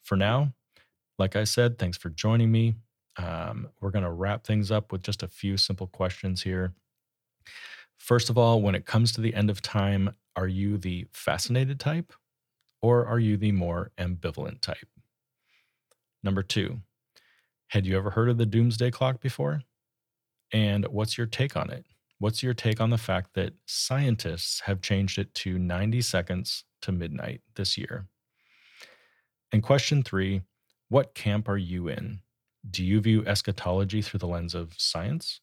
For now, like I said, thanks for joining me. Um, we're going to wrap things up with just a few simple questions here. First of all, when it comes to the end of time, are you the fascinated type or are you the more ambivalent type? Number two, had you ever heard of the doomsday clock before? And what's your take on it? What's your take on the fact that scientists have changed it to 90 seconds to midnight this year? And question three, what camp are you in? Do you view eschatology through the lens of science,